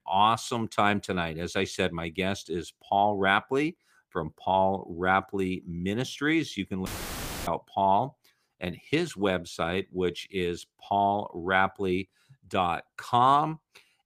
awesome time tonight. As I said, my guest is Paul Rapley from Paul Rapley Ministries. You can learn about Paul and his website, which is PaulRapley.com.